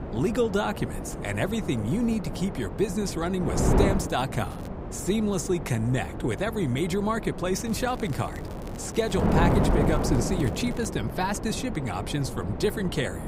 legal documents, and everything you need to keep your business running with Stamps.com. Seamlessly connect with every major marketplace and shopping cart. Schedule package pickups and see your cheapest and fastest shipping options from different